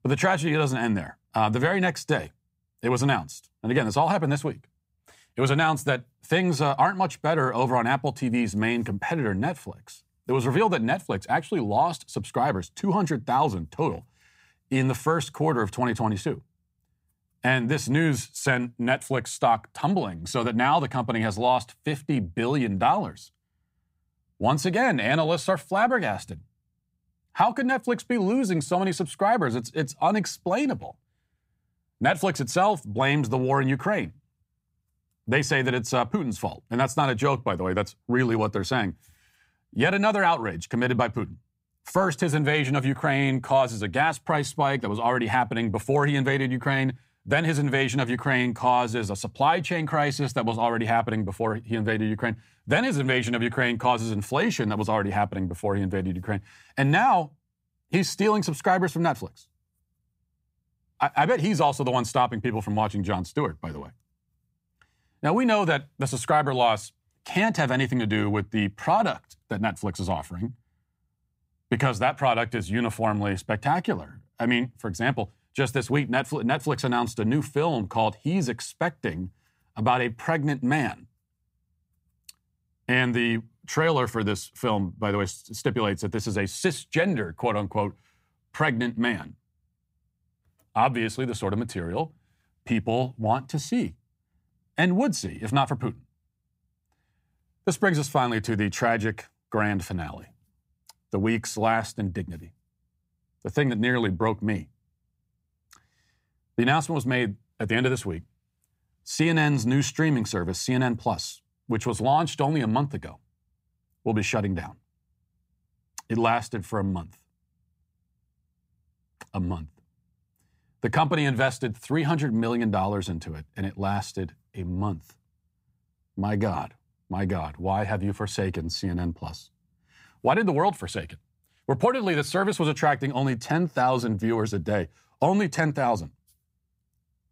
But the tragedy doesn't end there. Uh, the very next day, it was announced, and again, this all happened this week, it was announced that things uh, aren't much better over on Apple TV's main competitor, Netflix. It was revealed that Netflix actually lost subscribers, 200,000 total. In the first quarter of 2022. And this news sent Netflix stock tumbling so that now the company has lost $50 billion. Once again, analysts are flabbergasted. How could Netflix be losing so many subscribers? It's, it's unexplainable. Netflix itself blames the war in Ukraine. They say that it's uh, Putin's fault. And that's not a joke, by the way. That's really what they're saying. Yet another outrage committed by Putin first his invasion of ukraine causes a gas price spike that was already happening before he invaded ukraine. then his invasion of ukraine causes a supply chain crisis that was already happening before he invaded ukraine. then his invasion of ukraine causes inflation that was already happening before he invaded ukraine. and now he's stealing subscribers from netflix. i, I bet he's also the one stopping people from watching john stewart, by the way. now, we know that the subscriber loss can't have anything to do with the product that netflix is offering. Because that product is uniformly spectacular. I mean, for example, just this week, Netflix announced a new film called He's Expecting about a pregnant man. And the trailer for this film, by the way, stipulates that this is a cisgender, quote unquote, pregnant man. Obviously, the sort of material people want to see and would see if not for Putin. This brings us finally to the tragic grand finale. The week's last indignity. The thing that nearly broke me. The announcement was made at the end of this week. CNN's new streaming service, CNN Plus, which was launched only a month ago, will be shutting down. It lasted for a month. A month. The company invested $300 million into it, and it lasted a month. My God, my God, why have you forsaken CNN Plus? Why did the world forsake it? Reportedly, the service was attracting only 10,000 viewers a day. Only 10,000.